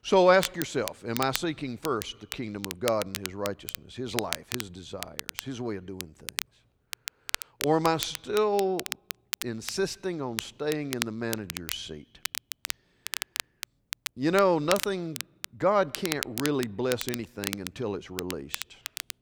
So ask yourself: am I seeking first the kingdom of God and his righteousness, his life, his desires, his way of doing things? Or am I still. Insisting on staying in the manager's seat. You know, nothing, God can't really bless anything until it's released.